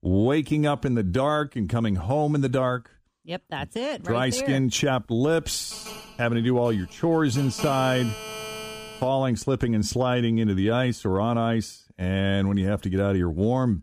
waking up in the dark and coming home in the dark yep that's it dry right skin chapped lips having to do all your chores inside Falling, slipping, and sliding into the ice or on ice, and when you have to get out of your warm